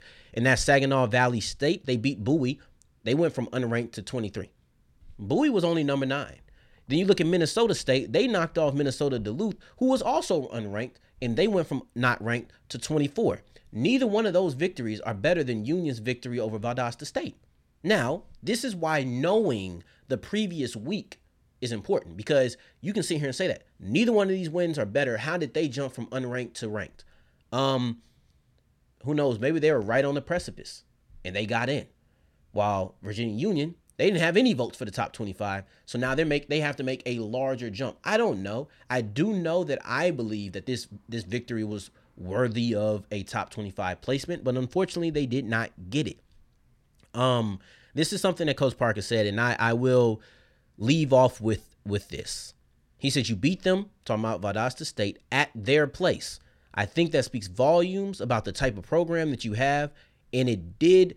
And that Saginaw Valley State, they beat Bowie they went from unranked to 23. Bowie was only number nine. Then you look at Minnesota State, they knocked off Minnesota Duluth, who was also unranked, and they went from not ranked to 24. Neither one of those victories are better than Union's victory over Valdosta State. Now, this is why knowing the previous week is important because you can sit here and say that. Neither one of these wins are better. How did they jump from unranked to ranked? Um, who knows? Maybe they were right on the precipice and they got in. While Virginia Union, they didn't have any votes for the top twenty five, so now they make they have to make a larger jump. I don't know. I do know that I believe that this, this victory was worthy of a top twenty five placement, but unfortunately they did not get it. Um this is something that Coach Parker said, and I, I will leave off with, with this. He said you beat them, talking about Valdosta State at their place. I think that speaks volumes about the type of program that you have, and it did.